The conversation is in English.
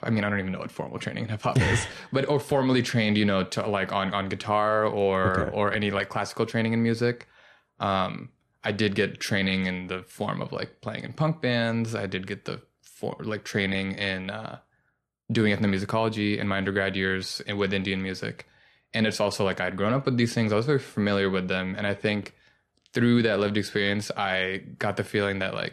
i mean i don't even know what formal training in hip-hop is but or formally trained you know to like on, on guitar or okay. or any like classical training in music um i did get training in the form of like playing in punk bands i did get the for like training in uh doing ethnomusicology in my undergrad years and with indian music and it's also like i'd grown up with these things i was very familiar with them and i think through that lived experience i got the feeling that